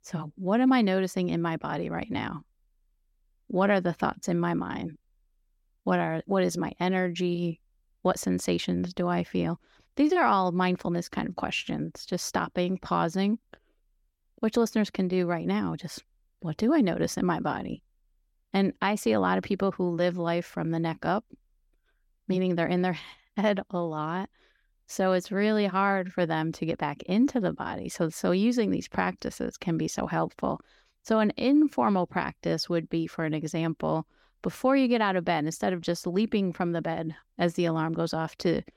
So, what am I noticing in my body right now? What are the thoughts in my mind? What are what is my energy? What sensations do I feel? These are all mindfulness kind of questions. Just stopping, pausing. Which listeners can do right now, just what do I notice in my body? And I see a lot of people who live life from the neck up, meaning they're in their head a lot. So it's really hard for them to get back into the body. So so using these practices can be so helpful. So an informal practice would be for an example, before you get out of bed instead of just leaping from the bed as the alarm goes off to